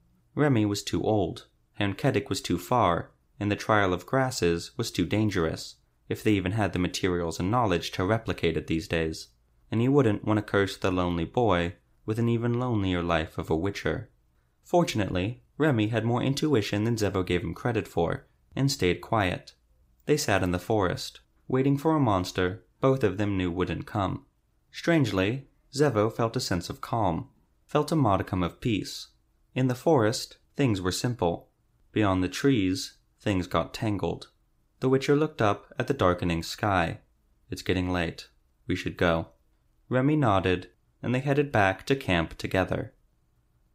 Remy was too old. Henkettek was too far, and the trial of grasses was too dangerous, if they even had the materials and knowledge to replicate it these days. And he wouldn't want to curse the lonely boy with an even lonelier life of a witcher. Fortunately, Remy had more intuition than Zevo gave him credit for, and stayed quiet. They sat in the forest, waiting for a monster both of them knew wouldn't come. Strangely, Zevo felt a sense of calm, felt a modicum of peace. In the forest, things were simple. Beyond the trees, things got tangled. The Witcher looked up at the darkening sky. It's getting late. We should go. Remy nodded, and they headed back to camp together.